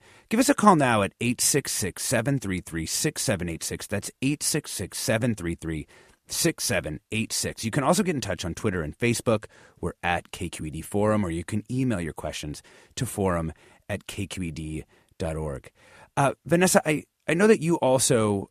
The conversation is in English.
Give us a call now at 866-733-6786. That's 866 866-733- 733 Six seven eight six. You can also get in touch on Twitter and Facebook. We're at KQED Forum, or you can email your questions to forum at kqed.org. Uh, Vanessa, I, I know that you also